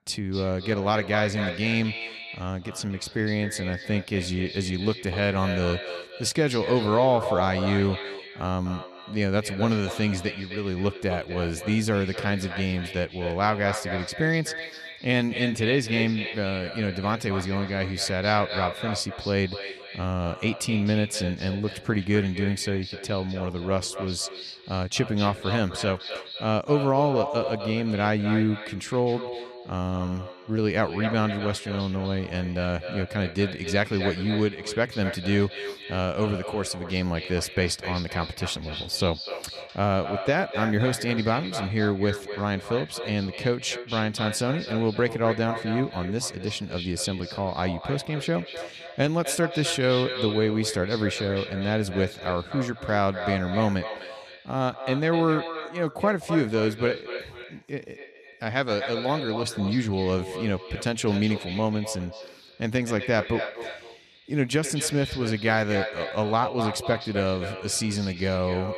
to uh, get a lot of guys in the game uh, get some experience and i think as you as you looked ahead on the the schedule overall for iu um, you know that's one of the things that you really looked at was these are the kinds of games that will allow guys to get experience, and in today's game, uh, you know Devonte was the only guy who sat out. Rob Finney played uh, 18 minutes and and looked pretty good in doing so. You could tell more of the rust was uh, chipping off for him. So uh, overall, a, a game that IU controlled. Um, Really out rebounded Western Illinois, and uh, you know, kind of did exactly what you would expect them to do uh, over the course of a game like this, based on the competition level. So, uh, with that, I'm your host Andy Bottoms. I'm here with Ryan Phillips and the coach Brian Tonsoni, and we'll break it all down for you on this edition of the Assembly Call IU Postgame Show. And let's start this show the way we start every show, and that is with our Hoosier Proud banner moment. Uh, and there were you know quite a few of those, but. It, it, I have a, a longer list than usual of you know potential meaningful moments and and things like that, but you know Justin Smith was a guy that a, a lot was expected of a season ago,